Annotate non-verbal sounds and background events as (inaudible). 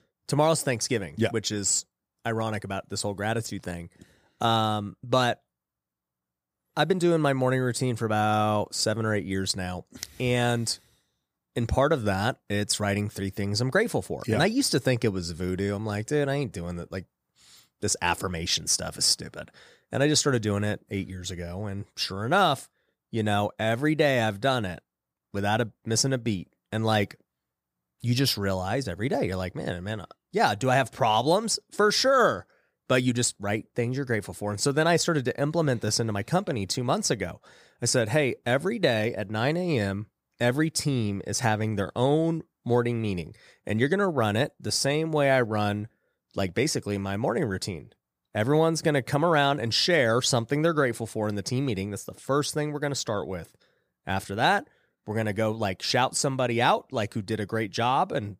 tomorrow's Thanksgiving, yeah. which is ironic about this whole gratitude thing. Um, but I've been doing my morning routine for about seven or eight years now. And (laughs) in part of that, it's writing three things I'm grateful for. Yeah. And I used to think it was voodoo. I'm like, dude, I ain't doing that like this affirmation stuff is stupid. And I just started doing it eight years ago. And sure enough, you know, every day I've done it without a missing a beat. And like, you just realize every day, you're like, man, man, uh, yeah, do I have problems? For sure. But you just write things you're grateful for. And so then I started to implement this into my company two months ago. I said, hey, every day at 9 a.m., every team is having their own morning meeting, and you're going to run it the same way I run. Like, basically, my morning routine. Everyone's going to come around and share something they're grateful for in the team meeting. That's the first thing we're going to start with. After that, we're going to go like shout somebody out, like who did a great job and